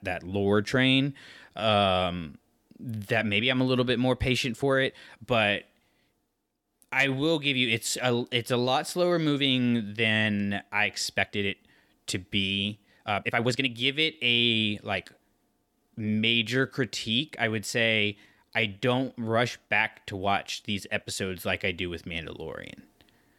that lore train. Um, that maybe I'm a little bit more patient for it, but I will give you, it's a, it's a lot slower moving than I expected it to be. Uh, if i was going to give it a like major critique i would say i don't rush back to watch these episodes like i do with mandalorian